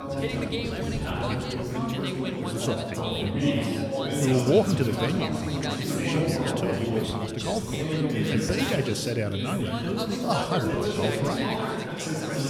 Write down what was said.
There'd be loud music and that's sort of thing. Music's not really my thing, but it was the sort of thing you'd do when you were young. We were walking to the venue from the train station nearest to it and we walked past a golf course and bj just said out of nowhere oh, i haven't played golf for ages